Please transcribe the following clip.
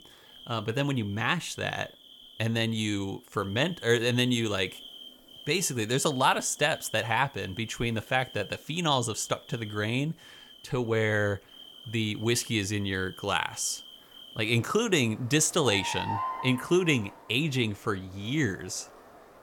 uh, but then when you mash that and then you ferment or and then you like basically there's a lot of steps that happen between the fact that the phenols have stuck to the grain to where the whiskey is in your glass like including distillation including aging for years